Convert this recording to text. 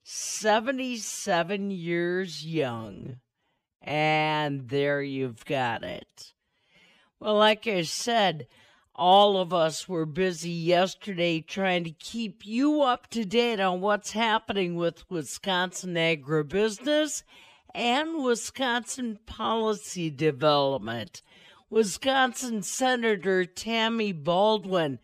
77 years young. And there you've got it. Well, like I said, all of us were busy yesterday trying to keep you up to date on what's happening with Wisconsin agribusiness and Wisconsin policy development. Wisconsin Senator Tammy Baldwin